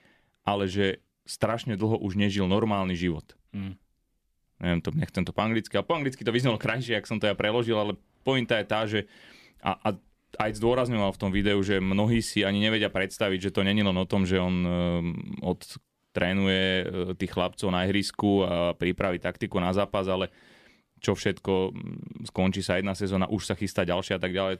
ale že strašne dlho už nežil normálny život. Mm. Neviem, nechcem to nech po anglicky, ale po anglicky to vyznelo krajšie, ak som to ja preložil, ale pointa je tá, že a, a aj zdôrazňoval v tom videu, že mnohí si ani nevedia predstaviť, že to není len o tom, že on um, od trénuje tých chlapcov na ihrisku a pripraví taktiku na zápas, ale čo všetko, skončí sa jedna sezóna, už sa chystá ďalšia a tak ďalej.